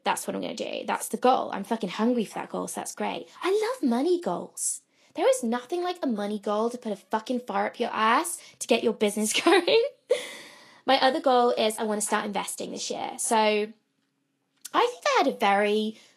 that's what I'm gonna do. That's the goal. I'm fucking hungry for that goal, so that's great. I love money goals. There is nothing like a money goal to put a fucking fire up your ass to get your business going. my other goal is I want to start investing this year. So I think I had a very